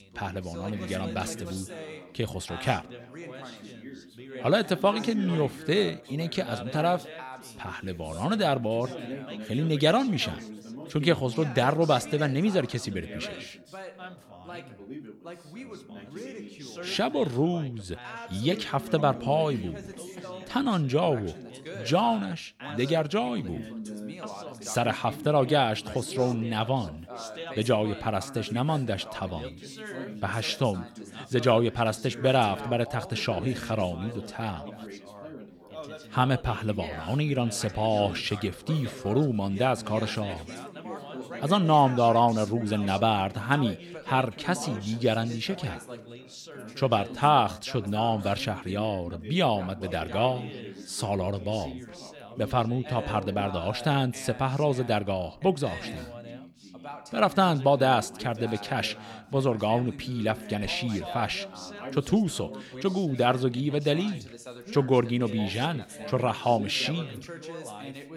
پهلوانان و دیگران بسته بود که خسرو کرد حالا اتفاقی که میافته اینه که از اون طرف پهلوانان دربار خیلی نگران میشن چون که خسرو در رو بسته و نمیذاره کسی بره پیشش شب و روز یک هفته بر پای بود تن آنجا و جانش دگر جای بود سر هفته را گشت خسرو نوان به جای پرستش نماندش توان به هشتم ز جای پرستش برفت بر تخت شاهی خرامید و تفت. همه پهلوانان ایران سپاه شگفتی فرو مانده از کار شاه از آن نامداران روز نبرد همی هر کسی دیگر اندیشه کرد چو بر تخت شد نام ور شهریار بی آمد به درگاه سالار بار بفرمود تا پرده برداشتند سپه راز درگاه بگذاشتند برفتند با دست کرده به کش بزرگان پی افگن شیر فش چو توس و چو گودرز و گیو دلیر چو گرگین و بیژن چو رحام شیر